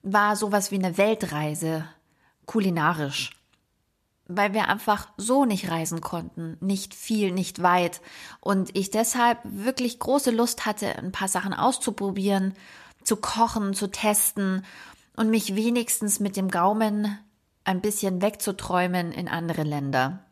war sowas wie eine Weltreise kulinarisch. Weil wir einfach so nicht reisen konnten, nicht viel, nicht weit. Und ich deshalb wirklich große Lust hatte, ein paar Sachen auszuprobieren, zu kochen, zu testen. Und mich wenigstens mit dem Gaumen ein bisschen wegzuträumen in andere Länder.